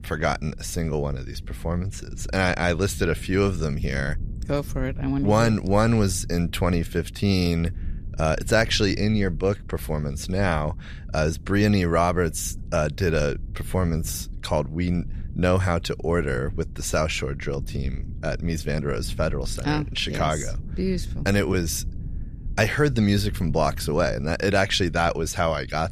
forgotten a single one of these performances, and I, I listed a few of them here. Go for it. I wonder. One one was in 2015. Uh, it's actually in your book, Performance Now, as Breanne Roberts uh, did a performance called We Know How to Order with the South Shore Drill Team at Mies van der Rohe's Federal Center oh, in Chicago. Yes. Beautiful. And it was, I heard the music from blocks away. And that, it actually, that was how I got